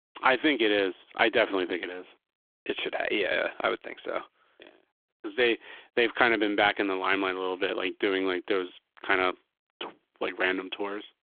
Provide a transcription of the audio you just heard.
i think it is i definitely think it is it should have, yeah i would think so because yeah. they, they've kind of been back in the limelight a little bit like doing like those kind of like random tours